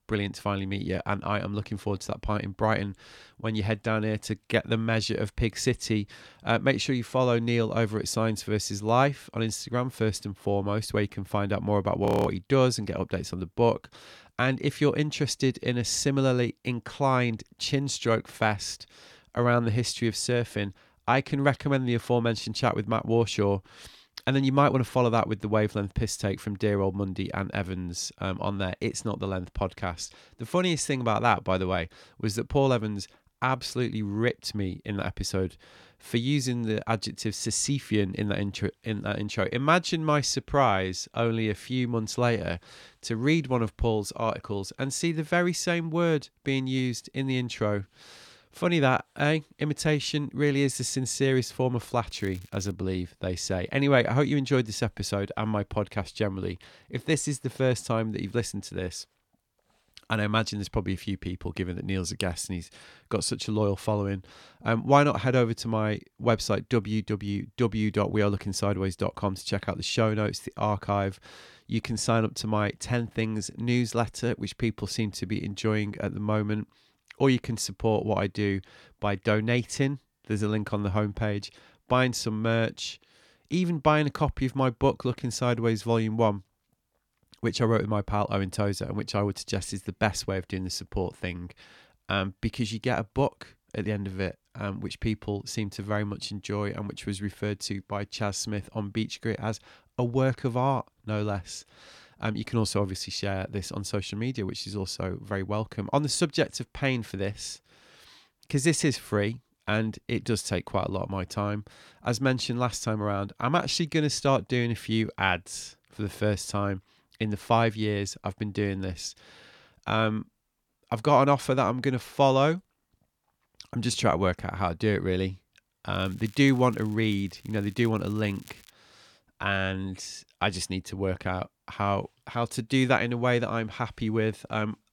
brilliant to finally meet you. And I am looking forward to that part in Brighton when you head down here to get the measure of Pig City. Uh, make sure you follow Neil over at Science Versus Life on Instagram, first and foremost, where you can find out more about what he does and get updates on the book. And if you're interested in a similarly inclined chin stroke fest around the history of surfing, I can recommend the aforementioned chat with Matt Warshaw, and then you might want to follow that with the wavelength piss take from dear old Mundy and Evans um, on there. It's not the length podcast. The funniest thing about that, by the way, was that Paul Evans absolutely ripped me in that episode for using the adjective Sisyphean in that intro. In that intro. Imagine my surprise only a few months later to read one of Paul's articles and see the very same word being used in the intro funny that eh imitation really is the sincerest form of flattery as i believe they say anyway i hope you enjoyed this episode and my podcast generally if this is the first time that you've listened to this and i imagine there's probably a few people given that neil's a guest and he's got such a loyal following and um, why not head over to my website www.wearelookingsideways.com to check out the show notes the archive you can sign up to my 10 things newsletter which people seem to be enjoying at the moment or you can support what I do by donating. There's a link on the homepage, buying some merch, even buying a copy of my book, Looking Sideways Volume One, which I wrote with my pal, Owen Toza, and which I would suggest is the best way of doing the support thing. Um, because you get a book at the end of it, um, which people seem to very much enjoy, and which was referred to by Chaz Smith on Beach Grit as a work of art, no less. Um, you can also obviously share this on social media which is also very welcome on the subject of paying for this because this is free and it does take quite a lot of my time as mentioned last time around i'm actually going to start doing a few ads for the first time in the five years i've been doing this um, i've got an offer that i'm going to follow i'm just trying to work out how to do it really um, they do want a read you know they do want a link and I just need to work out how how to do that in a way that I'm happy with. Um,